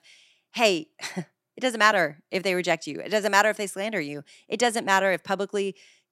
hey it doesn't matter if they reject you it doesn't matter if they slander you it doesn't matter if publicly